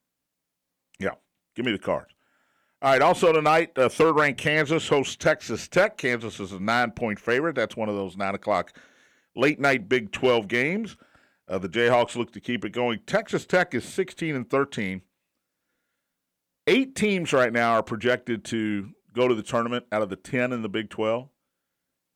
yeah. Give me the cards. All right. Also, tonight, uh, third ranked Kansas hosts Texas Tech. Kansas is a nine point favorite. That's one of those nine o'clock late night Big 12 games. Uh, the Jayhawks look to keep it going. Texas Tech is 16 and 13. Eight teams right now are projected to go to the tournament out of the ten in the Big Twelve.